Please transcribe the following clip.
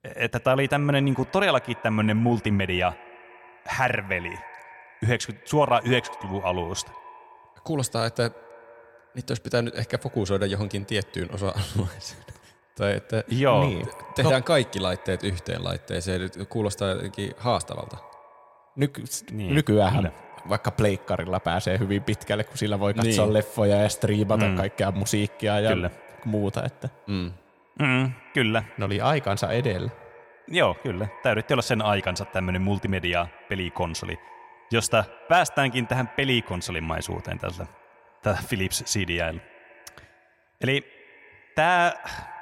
Että tämä oli tämmöinen, niin kuin todellakin tämmöinen multimedia härveli 90, suoraan 90-luvun alusta. Kuulostaa, että niitä olisi pitänyt ehkä fokusoida johonkin tiettyyn osa-alueeseen. tai että Joo. Te, tehdään no. kaikki laitteet yhteen laitteeseen. Kuulostaa jotenkin haastavalta. Nyky- niin. Nykyään. Niin. Vaikka Pleikkarilla pääsee hyvin pitkälle, kun sillä voi katsoa niin. leffoja ja striimata mm. kaikkea musiikkia ja kyllä. muuta. Että. Mm. Mm, kyllä. Ne oli aikansa edellä. Joo, kyllä. Tämä olla sen aikansa tämmöinen multimedia-pelikonsoli, josta päästäänkin tähän pelikonsolimaisuuteen tällä Philips CDL. Eli tämä